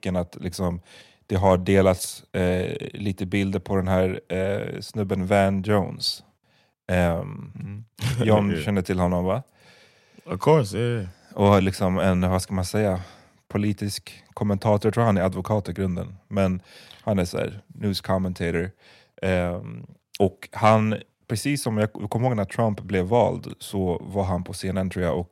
att liksom, det har delats eh, lite bilder på den här eh, snubben Van Jones. Um, mm. John yeah. känner till honom va? Of course yeah. Och liksom har en vad ska man säga, politisk kommentator, tror han är advokat i grunden, men han är så här, news commentator. Um, och han Precis som jag kommer ihåg när Trump blev vald så var han på scenen